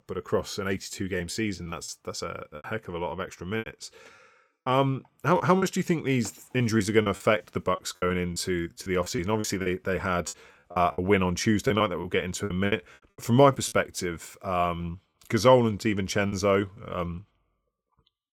but across an eighty-two game season, that's that's a, a heck of a lot of extra minutes. Um, how, how much do you think these injuries are going to affect the Bucks going into to the offseason? Obviously, they they had uh, a win on Tuesday night that we'll get into in a minute. But from my perspective, um, Gasol and Vincenzo, um